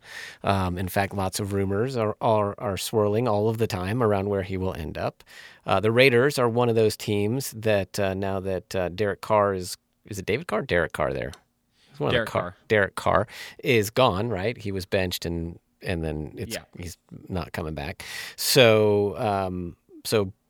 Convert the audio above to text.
Um, in fact. Lots of rumors are, are are swirling all of the time around where he will end up. Uh, the Raiders are one of those teams that uh, now that uh, Derek Carr is is it David Carr or Derek Carr there, Derek the Carr. Carr Derek Carr is gone right. He was benched and and then it's yeah. he's not coming back. So um, so